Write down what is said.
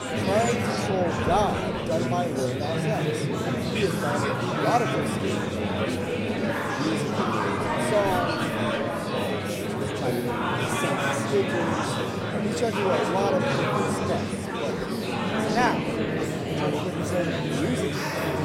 tr- trying to troll God done by Lil Nas X. He has done a lot of risque things in music videos and songs, uh, and he's tried to do like Satan sneakers. He's trying to do a lot of different stunts, but he is now trying to put his own music into it